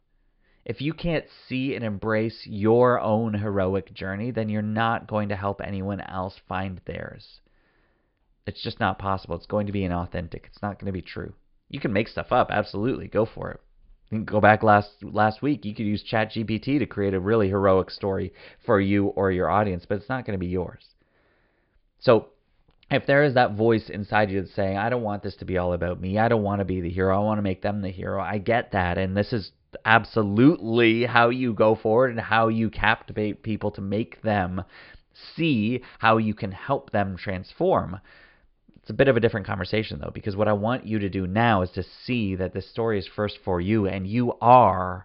If you can't see and embrace your own heroic journey, then you're not going to help anyone else find theirs. It's just not possible. It's going to be inauthentic. It's not going to be true. You can make stuff up, absolutely. Go for it. You go back last, last week. You could use Chat GPT to create a really heroic story for you or your audience, but it's not going to be yours. So if there is that voice inside you that's saying, I don't want this to be all about me, I don't want to be the hero, I want to make them the hero, I get that. And this is absolutely how you go forward and how you captivate people to make them see how you can help them transform. It's a bit of a different conversation though, because what I want you to do now is to see that this story is first for you and you are